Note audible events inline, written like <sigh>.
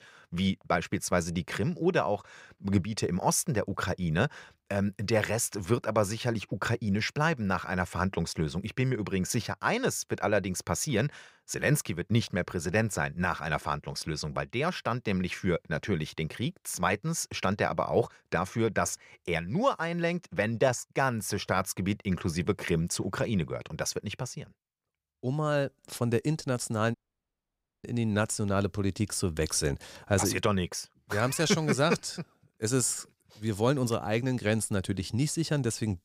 wie beispielsweise die Krim oder auch Gebiete im Osten der Ukraine. Der Rest wird aber sicherlich ukrainisch bleiben nach einer Verhandlungslösung. Ich bin mir übrigens sicher, eines wird allerdings passieren. Zelensky wird nicht mehr Präsident sein nach einer Verhandlungslösung, weil der stand nämlich für natürlich den Krieg. Zweitens stand er aber auch dafür, dass er nur einlenkt, wenn das ganze Staatsgebiet inklusive Krim zur Ukraine gehört. Und das wird nicht passieren um mal von der internationalen in die nationale Politik zu wechseln. Also, Passiert doch nichts. Wir haben es ja schon gesagt, <laughs> Es ist, wir wollen unsere eigenen Grenzen natürlich nicht sichern. Deswegen